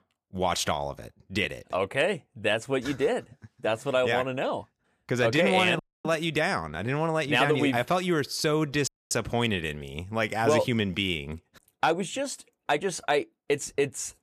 watched all of it, did it. Okay. That's what you did. That's what I yeah. want to know. Because I okay, didn't want to let you down. I didn't want to let you down. I felt you were so disappointed in me, like as well, a human being. I was just. I just I it's it's